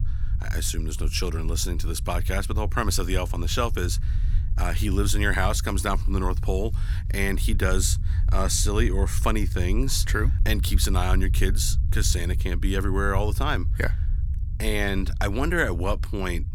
I assume there's no children listening to this podcast but the whole premise of the elf on the shelf is uh, he lives in your house comes down from the North Pole and he does uh, silly or funny things true and keeps an eye on your kids because Santa can't be everywhere all the time yeah. And I wonder at what point